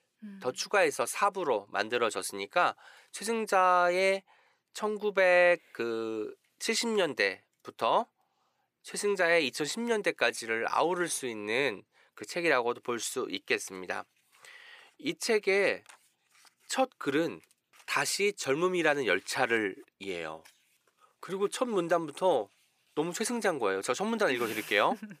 더 추가해서 4부로 만들어졌으니까, 최승자의 1970년대부터 최승자의 2010년대까지를 아우를 수 있는 그 책이라고도 볼수 있겠습니다. 이 책의 첫 글은 다시 젊음이라는 열차를 이에요. 그리고 첫 문단부터 너무 최승자인 거예요. 저첫 문단 읽어드릴게요.